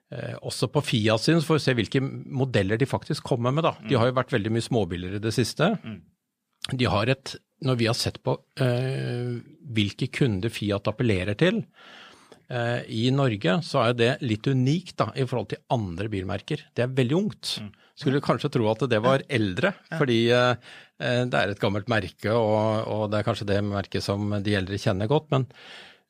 Eh, også på Fias sine får vi se hvilke modeller de faktisk kommer med. Da. De har jo vært veldig mye småbiler i det siste. De har et, når vi har sett på eh, hvilke kunder Fiat appellerer til eh, i Norge, så er jo det litt unikt da, i forhold til andre bilmerker. Det er veldig ungt. Skulle kanskje tro at det var eldre, fordi eh, det er et gammelt merke, og, og det er kanskje det merket som de eldre kjenner godt. men...